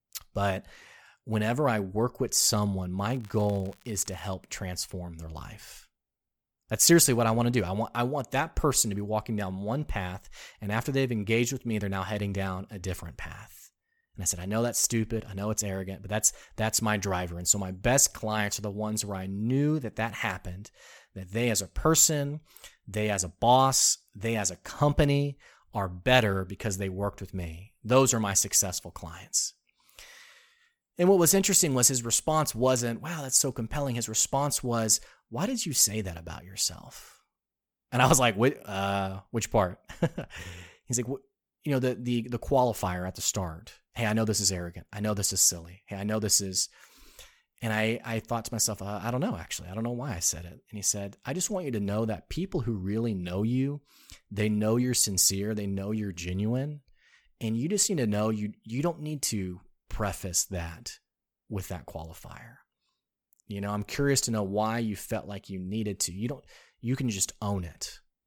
but whenever I work with someone, my goal is to help transform their life. That's seriously what I want to do. I want, I want that person to be walking down one path. And after they've engaged with me, they're now heading down a different path. And I said, I know that's stupid. I know it's arrogant, but that's, that's my driver. And so my best clients are the ones where I knew that that happened, that they, as a person, they, as a boss, they, as a company are better because they worked with me. Those are my successful clients. And what was interesting was his response wasn't, wow, that's so compelling. His response was, why did you say that about yourself? And I was like, uh, which part? He's like, you know, the, the, the qualifier at the start. Hey, I know this is arrogant. I know this is silly. Hey, I know this is. And I, I thought to myself, uh, I don't know actually. I don't know why I said it. And he said, I just want you to know that people who really know you, they know you're sincere, they know you're genuine. And you just need to know you you don't need to preface that with that qualifier. You know, I'm curious to know why you felt like you needed to. You don't, you can just own it.